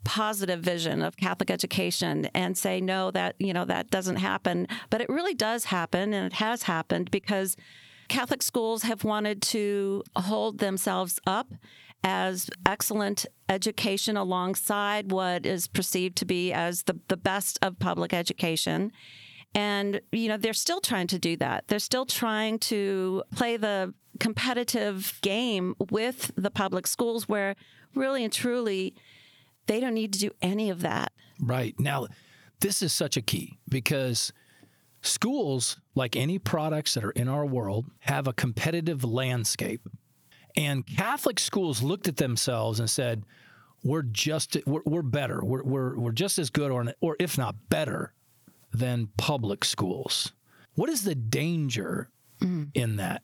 positive vision of Catholic education and say, no, that, you know, that doesn't happen. But it really does happen and it has happened because Catholic schools have wanted to hold themselves up as excellent education alongside what is perceived to be as the, the best of public education. And, you know, they're still trying to do that. They're still trying to play the competitive game with the public schools where Really and truly, they don't need to do any of that. Right. Now, this is such a key because schools, like any products that are in our world, have a competitive landscape. And Catholic schools looked at themselves and said, we're just, we're, we're better. We're, we're, we're just as good, or, or if not better, than public schools. What is the danger mm-hmm. in that,